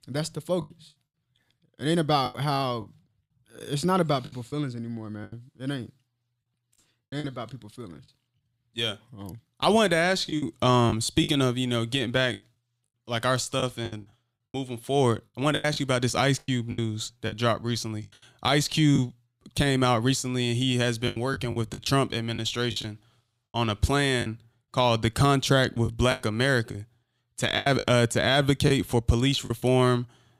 that's the focus. It ain't about how it's not about people's feelings anymore, man. It ain't it ain't about people feelings. Yeah. Um, I wanted to ask you, um, speaking of, you know, getting back like our stuff and moving forward, I wanted to ask you about this Ice Cube news that dropped recently. Ice Cube came out recently and he has been working with the Trump administration. On a plan called the Contract with Black America, to ad, uh, to advocate for police reform,